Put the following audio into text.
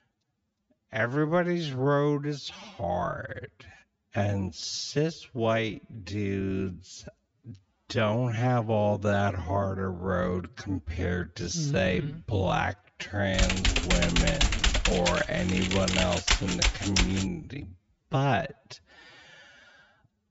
Everybody's road is hard, and cis white dudes don't have all that hard a road compared to say mm-hmm. black trans women or anyone else in the community. But